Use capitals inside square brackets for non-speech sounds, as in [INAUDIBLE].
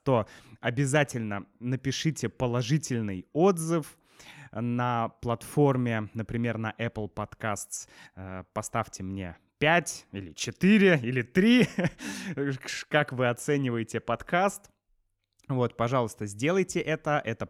то обязательно напишите положительный отзыв на платформе, например, на Apple Podcasts. Поставьте мне. 5 или 4 или 3, [СВЯЗЫВАЯ] как вы оцениваете подкаст. Вот, пожалуйста, сделайте это. Это